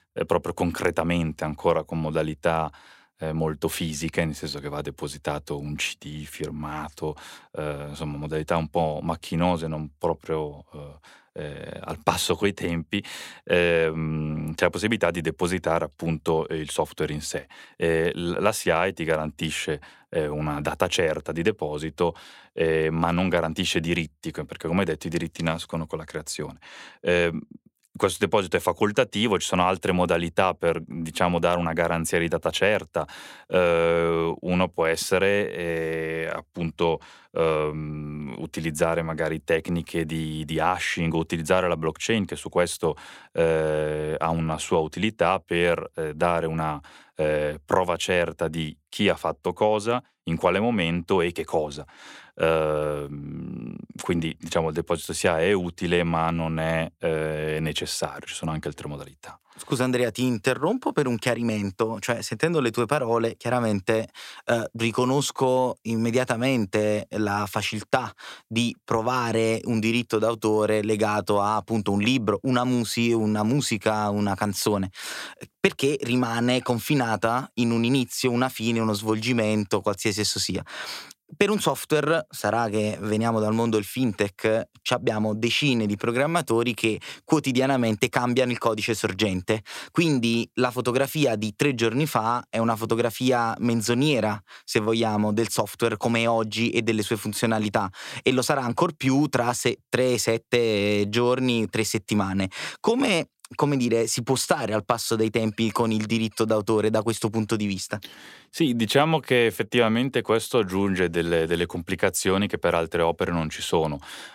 eh, proprio concretamente, ancora con modalità molto fisica, nel senso che va depositato un cd firmato, eh, insomma modalità un po' macchinose, non proprio eh, al passo coi tempi, eh, mh, c'è la possibilità di depositare appunto il software in sé. Eh, la SIAE ti garantisce eh, una data certa di deposito, eh, ma non garantisce diritti, perché come hai detto i diritti nascono con la creazione. Eh, questo deposito è facoltativo, ci sono altre modalità per, diciamo, dare una garanzia di data certa. Eh, uno può essere eh, appunto ehm, utilizzare magari tecniche di, di hashing, utilizzare la blockchain, che su questo eh, ha una sua utilità, per eh, dare una. Eh, prova certa di chi ha fatto cosa in quale momento e che cosa eh, quindi diciamo il deposito sia è utile ma non è eh, necessario ci sono anche altre modalità scusa Andrea ti interrompo per un chiarimento cioè sentendo le tue parole chiaramente eh, riconosco immediatamente la facilità di provare un diritto d'autore legato a appunto un libro una musica una canzone perché rimane confinato in un inizio, una fine, uno svolgimento, qualsiasi esso sia. Per un software, sarà che veniamo dal mondo del fintech, abbiamo decine di programmatori che quotidianamente cambiano il codice sorgente. Quindi la fotografia di tre giorni fa è una fotografia menzoniera, se vogliamo, del software come è oggi e delle sue funzionalità. E lo sarà ancora più tra 3-7 se- giorni, tre settimane. Come come dire, si può stare al passo dei tempi con il diritto d'autore da questo punto di vista? Sì, diciamo che effettivamente questo aggiunge delle, delle complicazioni che per altre opere non ci sono.